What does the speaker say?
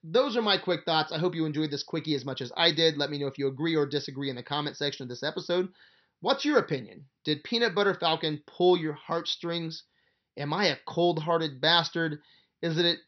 those are my quick thoughts. I hope you enjoyed this quickie as much as I did. Let me know if you agree or disagree in the comment section of this episode. What's your opinion? Did Peanut Butter Falcon pull your heartstrings? Am I a cold-hearted bastard? Is it